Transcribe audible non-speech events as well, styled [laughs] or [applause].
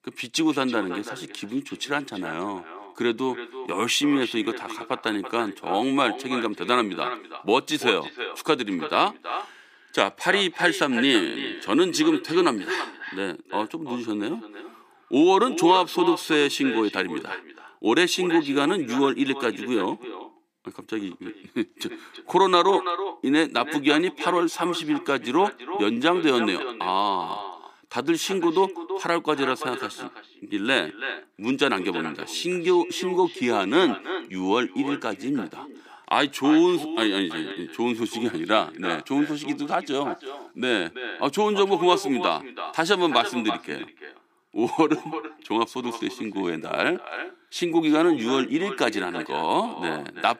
그 빚지고 산다는 게 사실 기분이 좋지 않잖아요. 그래도 열심히 해서 이거 다 갚았다니까 정말 책임감 대단합니다. 멋지세요. 축하드립니다. 자, 8283님, 저는 지금 퇴근합니다. 네. 어, 조금 늦으셨네요. 5월은 종합 소득세 신고의 달입니다. 올해 신고 기간은 6월 1일까지고요. 갑자기, [laughs] 코로나로 인해 납부기한이 8월 30일까지로 연장되었네요. 아, 다들 신고도 8월까지라 생각하시길래 문자 남겨봅니다. 신고, 신고기한은 6월 1일까지입니다. 아 좋은, 아니, 아니, 아니, 좋은 소식이 아니라, 네, 좋은 소식이기도 하죠. 네, 아, 좋은 정보 고맙습니다. 다시 한번 말씀드릴게요. 5월은 종합소득세 신고의 날. 신고 기간은 6월 1일까지라는 거, 네,